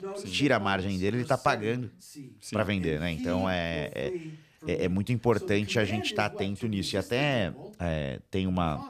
Tira a margem dele, ele está pagando para vender, né? Então é, é, é muito importante a gente estar tá atento nisso e até é, tem uma